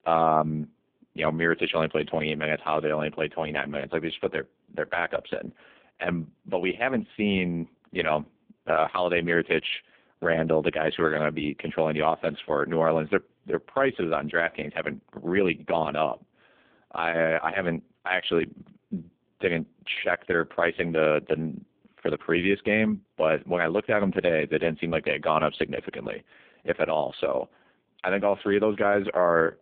Um, You know, Miritich only played 28 minutes. Holiday only played 29 minutes. Like they just put their their backups in, and but we haven't seen you know. Uh, holiday Miritich, Randall the guys who are going to be controlling the offense for New Orleans their their prices on draftkings haven't really gone up I I haven't I actually didn't check their pricing the, the for the previous game but when I looked at them today they didn't seem like they had gone up significantly if at all so I think all three of those guys are